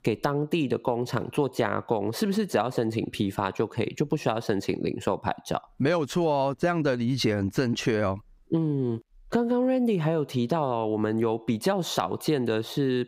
给当地的工厂做加工，是不是只要申请批发就可以，就不需要申请零售牌照？没有错哦，这样的理解很正确哦。嗯，刚刚 Randy 还有提到、哦，我们有比较少见的是